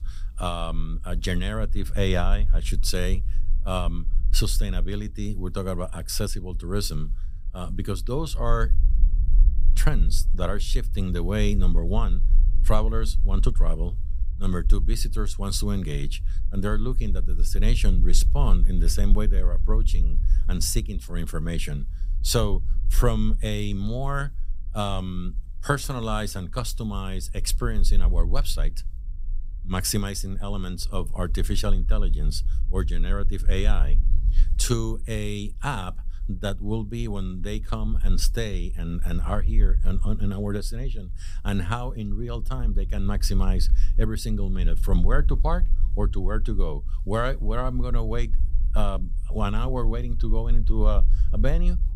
um, a generative AI, I should say, um, sustainability. We're talking about accessible tourism uh, because those are trends that are shifting the way number one travelers want to travel, number two visitors want to engage, and they're looking that the destination respond in the same way they are approaching and seeking for information. So, from a more um, personalized and customized experience in our website maximizing elements of artificial intelligence or generative ai to a app that will be when they come and stay and, and are here in and, and our destination and how in real time they can maximize every single minute from where to park or to where to go where, where i'm going to wait um, one hour waiting to go into a, a venue